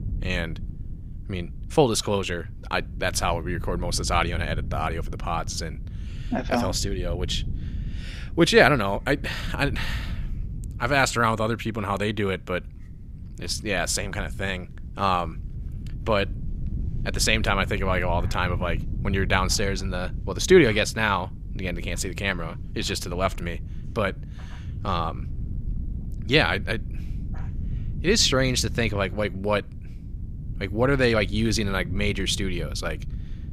And I mean, full disclosure, I that's how we record most of this audio and I edit the audio for the pods in iPhone. FL Studio, which which yeah, I don't know. I, I I've asked around with other people and how they do it but it's, yeah, same kind of thing. Um, but at the same time, I think about like, all the time of like when you're downstairs in the well, the studio. I guess now again they can't see the camera. It's just to the left of me. But um, yeah, I, I, it is strange to think of like like what like what are they like using in like major studios, like